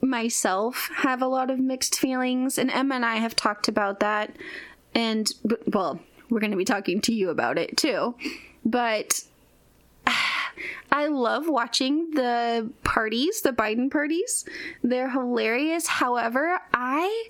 myself have a lot of mixed feelings, and Emma and I have talked about that. And, well, we're gonna be talking to you about it too but i love watching the parties the biden parties they're hilarious however i